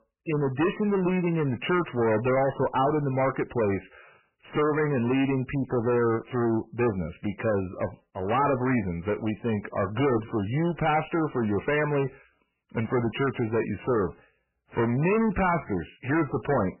in addition to leading in the church world, they're also out in the marketplace. Serving and leading people there through business because of a lot of reasons that we think are good for you, Pastor, for your family, and for the churches that you serve. For many pastors, here's the point